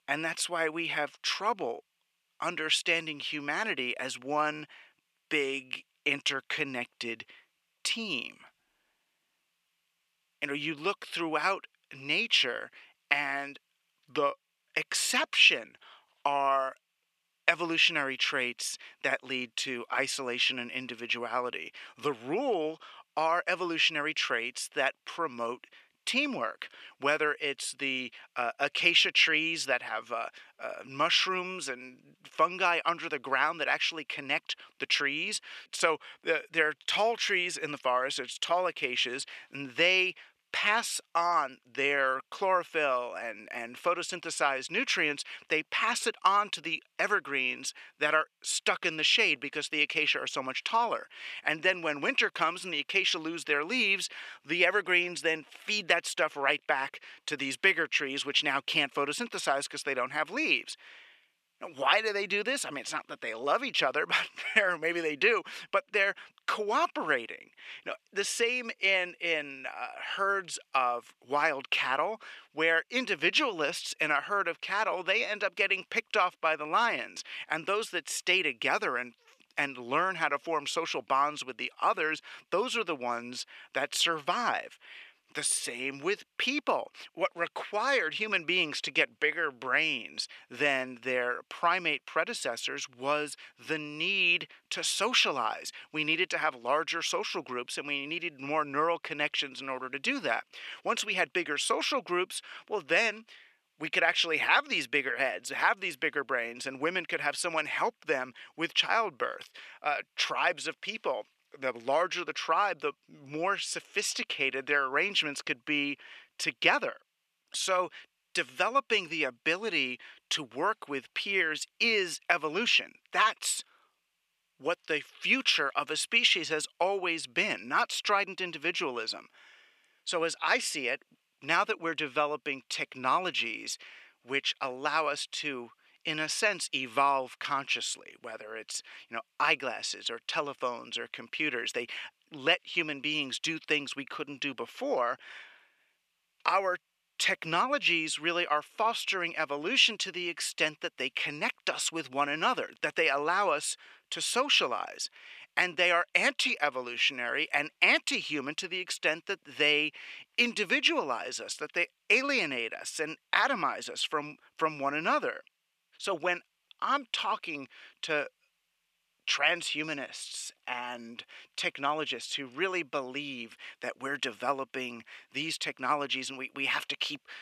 And that's why we have trouble understanding humanity as one big interconnected team. You know, you look throughout nature, and the exception are evolutionary traits that lead to isolation and individuality, the rule are evolutionary traits that promote. Teamwork, whether it's the uh, acacia trees that have uh, uh, mushrooms and fungi under the ground that actually connect the trees. So uh, there are tall trees in the forest, it's tall acacias, and they Pass on their chlorophyll and, and photosynthesized nutrients, they pass it on to the evergreens that are stuck in the shade because the acacia are so much taller. And then when winter comes and the acacia lose their leaves, the evergreens then feed that stuff right back to these bigger trees, which now can't photosynthesize because they don't have leaves. Now, why do they do this? I mean, it's not that they love each other, but maybe they do. But they're cooperating. You know the same in in uh, herds of wild cattle, where individualists in a herd of cattle, they end up getting picked off by the lions. And those that stay together and and learn how to form social bonds with the others, those are the ones that survive. The same with people. What required human beings to get bigger brains than their primate predecessors was the need to socialize. We needed to have larger social groups and we needed more neural connections in order to do that. Once we had bigger social groups, well, then we could actually have these bigger heads, have these bigger brains, and women could have someone help them with childbirth. Uh, Tribes of people. The larger the tribe, the more sophisticated their arrangements could be together. So, developing the ability to work with peers is evolution. That's what the future of a species has always been, not strident individualism. So, as I see it, now that we're developing technologies which allow us to in a sense, evolve consciously, whether it's you know, eyeglasses or telephones or computers. they let human beings do things we couldn't do before. our technologies really are fostering evolution to the extent that they connect us with one another, that they allow us to socialize. and they are anti-evolutionary and anti-human to the extent that they individualize us, that they alienate us and atomize us from, from one another. So when I'm talking to transhumanists. And technologists who really believe that we're developing these technologies and we, we have to keep